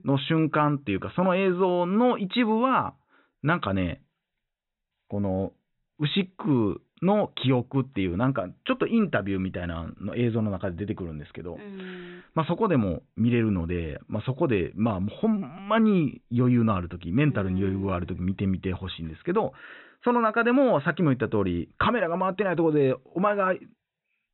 の瞬間っていうか、うん、その映像の一部はなんかねこの薄くう。の記憶っていうなんかちょっとインタビューみたいなの映像の中で出てくるんですけどまあそこでも見れるのでまあそこでまあほんまに余裕のある時メンタルに余裕がある時見てみてほしいんですけどその中でもさっきも言った通りカメラが回ってないところで「お前が